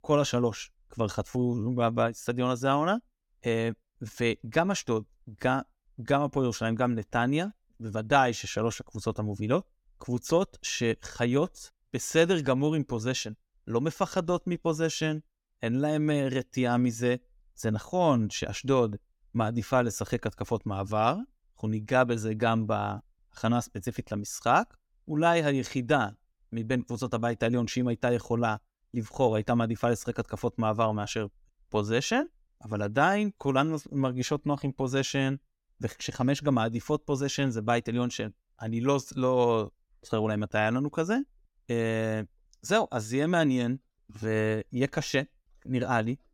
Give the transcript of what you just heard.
כל השלוש כבר חטפו באצטדיון הזה העונה, וגם אשדוד, גם הפועל שלהם, גם נתניה, בוודאי ששלוש הקבוצות המובילות, קבוצות שחיות בסדר גמור עם פוזיישן. לא מפחדות מפוזיישן, אין להם רתיעה מזה. זה נכון שאשדוד מעדיפה לשחק התקפות מעבר, אנחנו ניגע בזה גם בהכנה הספציפית למשחק. אולי היחידה מבין קבוצות הבית העליון שאם הייתה יכולה לבחור, הייתה מעדיפה לשחק התקפות מעבר מאשר פוזיישן, אבל עדיין כולנו מרגישות נוח עם פוזיישן. וכשחמש גם העדיפות פרוזיישן, זה בית עליון שאני לא... אצטרף לא... אולי מתי היה לנו כזה. Uh, זהו, אז יהיה מעניין ויהיה קשה, נראה לי.